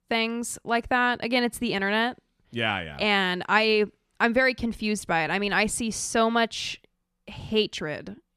things like that. Again, it's the internet. Yeah. Yeah. And I I'm very confused by it. I mean, I see so much hatred